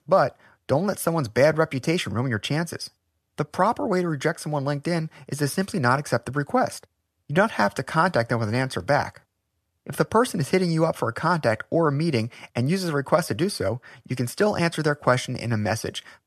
but don't let someone's bad reputation ruin your chances. The proper way to reject someone on LinkedIn is to simply not accept the request. You don't have to contact them with an answer back. If the person is hitting you up for a contact or a meeting and uses a request to do so, you can still answer their question in a message,